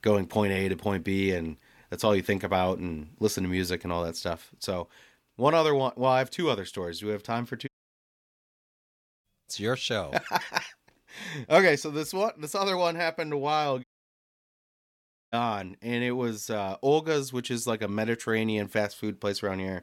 going point A to point B and that's all you think about and listen to music and all that stuff. So one other one. Well, I have two other stories. Do we have time for two It's your show. okay, so this one, this other one happened a while ago. on, and it was uh, Olga's, which is like a Mediterranean fast food place around here.